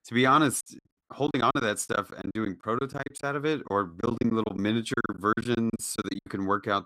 to be honest holding on to that stuff and doing prototypes out of it or building little miniature versions so that you can work